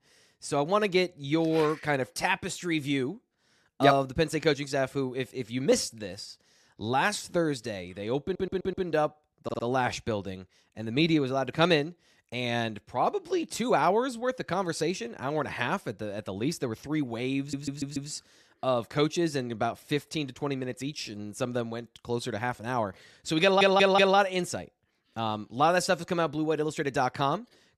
So I want to get your kind of tapestry view of yep. the Penn State coaching staff. Who, if if you missed this last Thursday, they opened up. The lash building and the media was allowed to come in and probably two hours worth of conversation hour and a half at the at the least there were three waves of coaches and about 15 to 20 minutes each and some of them went closer to half an hour so we got a lot of insight um, a lot of that stuff has come out blue white illustrated.com